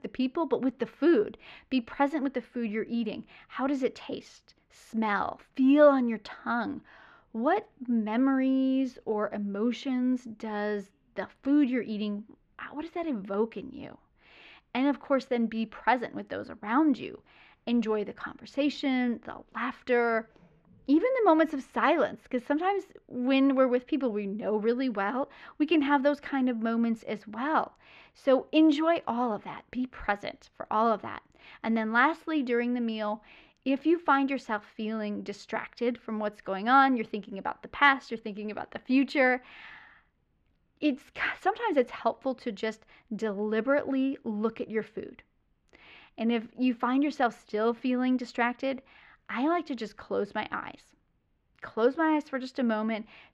the people, but with the food. Be present with the food you're eating. How does it taste, smell, feel on your tongue? What memories or emotions does the food you're eating? What does that invoke in you? And of course, then be present with those around you. Enjoy the conversation, the laughter even the moments of silence cuz sometimes when we're with people we know really well we can have those kind of moments as well so enjoy all of that be present for all of that and then lastly during the meal if you find yourself feeling distracted from what's going on you're thinking about the past you're thinking about the future it's sometimes it's helpful to just deliberately look at your food and if you find yourself still feeling distracted I like to just close my eyes. Close my eyes for just a moment